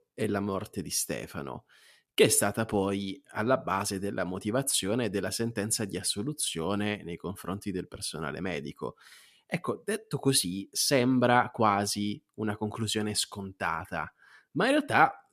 e la morte di Stefano, che è stata poi alla base della motivazione della sentenza di assoluzione nei confronti del personale medico. Ecco, detto così, sembra quasi una conclusione scontata, ma in realtà